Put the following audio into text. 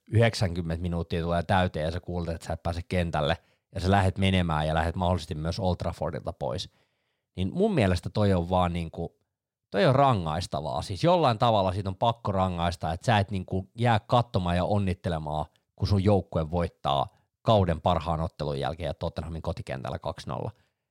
90 minuuttia tulee täyteen ja sä kuulet, että sä et pääse kentälle ja sä lähdet menemään ja lähdet mahdollisesti myös Old pois, niin mun mielestä toi on vaan niin kuin Toi on rangaistavaa. Siis jollain tavalla siitä on pakko rangaista, että sä et niin kuin jää katsomaan ja onnittelemaan, kun sun joukkue voittaa kauden parhaan ottelun jälkeen ja Tottenhamin kotikentällä 2-0.